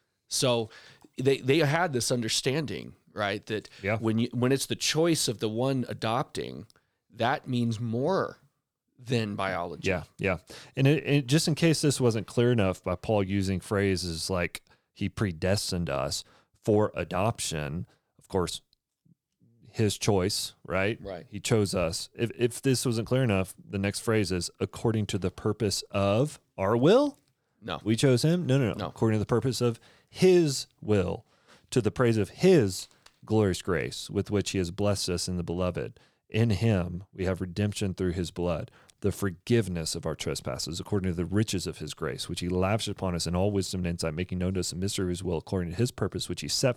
So they, they had this understanding, right that yeah when, you, when it's the choice of the one adopting that means more than biology yeah yeah and it, it, just in case this wasn't clear enough by paul using phrases like he predestined us for adoption of course his choice right right he chose us if if this wasn't clear enough the next phrase is according to the purpose of our will no we chose him no no no, no. according to the purpose of his will to the praise of his glorious grace with which he has blessed us in the beloved in him we have redemption through his blood the forgiveness of our trespasses according to the riches of his grace which he lavished upon us in all wisdom and insight making known to us the mystery of his will according to his purpose which he set